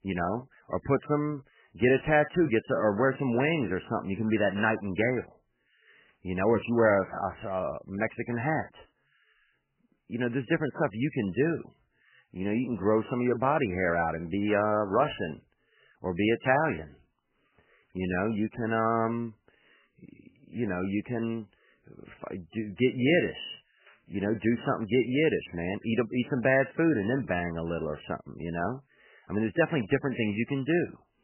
you know or put some get a tattoo get to, or wear some wings or something you can be that nightingale you know or if you wear a, a a mexican hat you know there's different stuff you can do you know you can grow some of your body hair out and be a uh, russian or be italian you know you can um you know you can fight, do get yiddish you know do something get yiddish man eat a, eat some bad food and then bang a little or something you know I mean, there's definitely different things you can do,